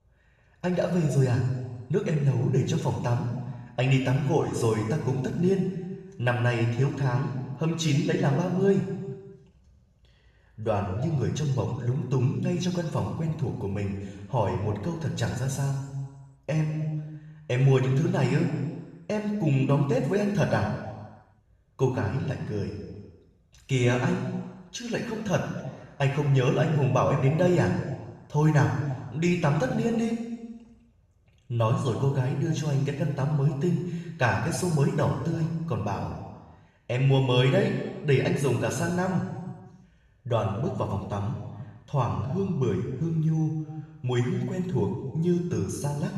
"Anh đã về rồi à? Nước em nấu để trong phòng tắm, anh đi tắm gội rồi ta cúng tất niên. Năm nay thiếu tháng, hâm chín lấy làm ba mươi. Đoàn như người trong mộng lúng túng ngay trong căn phòng quen thuộc của mình, hỏi một câu thật chẳng ra sao. Em... em mua những thứ này ư? Em cùng đón Tết với anh thật à? Cô gái lại cười. Kìa anh, chứ lại không thật. Anh không nhớ là anh Hùng bảo em đến đây à? Thôi nào, đi tắm tất niên đi, Nói rồi cô gái đưa cho anh cái khăn tắm mới tinh, cả cái xô mới đỏ tươi, còn bảo Em mua mới đấy, để anh dùng cả sang năm. Đoàn bước vào phòng tắm, thoảng hương bưởi, hương nhu, mùi hương quen thuộc như từ xa lắc,